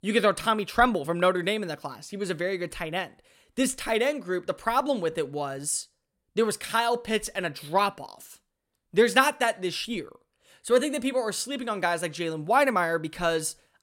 you could throw Tommy Tremble from Notre Dame in the class. He was a very good tight end. This tight end group, the problem with it was there was Kyle Pitts and a drop off. There's not that this year so i think that people are sleeping on guys like jalen weidemeyer because